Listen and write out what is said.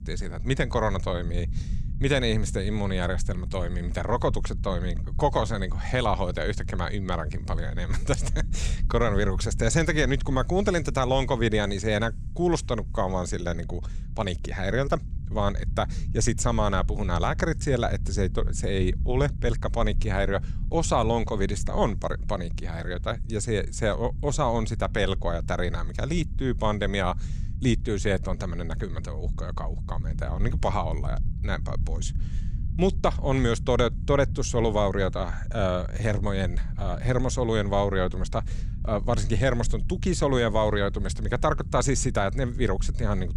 siitä, että miten korona toimii, miten ihmisten immuunijärjestelmä toimii, miten rokotukset toimii. Koko se niin helahoito ja yhtäkkiä mä ymmärränkin paljon enemmän tästä koronaviruksesta. Ja sen takia nyt kun mä kuuntelin tätä lonkovidia, niin se ei enää kuulostanutkaan vaan silleen niin paniikkihäiriöltä vaan että, ja sitten samaan nämä nämä lääkärit siellä, että se ei, se ei, ole pelkkä paniikkihäiriö. Osa lonkovidista on pari, paniikkihäiriötä ja se, se, osa on sitä pelkoa ja tärinää, mikä liittyy pandemiaan, liittyy siihen, että on tämmöinen näkymätön uhka, joka uhkaa meitä ja on niin kuin paha olla ja näin päin pois. Mutta on myös todettu soluvaurioita hermosolujen vaurioitumista, varsinkin hermoston tukisolujen vaurioitumista, mikä tarkoittaa siis sitä, että ne virukset ihan